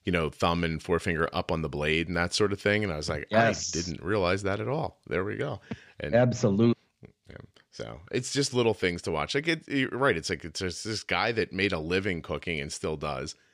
you know thumb and forefinger up on the blade and that sort of thing and i was like yes. i didn't realize that at all there we go and absolutely yeah. So it's just little things to watch. Like it, you're right? It's like it's just this guy that made a living cooking and still does,